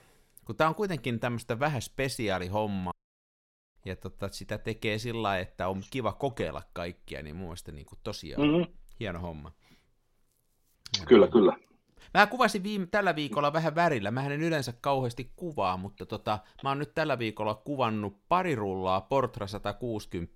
kun tämä on kuitenkin tämmöistä vähän spesiaalihommaa ja tota, sitä tekee sillä että on kiva kokeilla kaikkia, niin mun mielestä niin kuin tosiaan mm-hmm. hieno homma. Ja kyllä, kyllä. Mä kuvasin viime, tällä viikolla vähän värillä. Mä en yleensä kauheasti kuvaa, mutta tota, mä oon nyt tällä viikolla kuvannut pari rullaa Portra